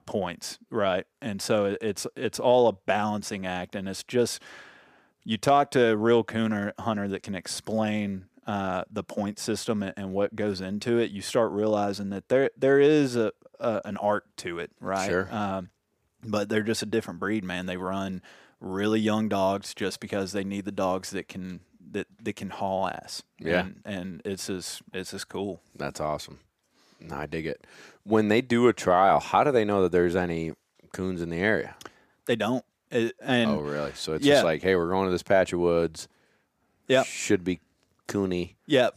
points, right? And so it's it's all a balancing act, and it's just you talk to a real cooner hunter that can explain uh, the point system and what goes into it. You start realizing that there there is a, a, an art to it, right? Sure. Um, but they're just a different breed, man. They run really young dogs, just because they need the dogs that can. That they can haul ass, yeah, and, and it's as, it's just cool. That's awesome. No, I dig it. When they do a trial, how do they know that there's any coons in the area? They don't. It, and, oh, really? So it's yeah. just like, hey, we're going to this patch of woods. Yeah, should be. Cooney. Yeah,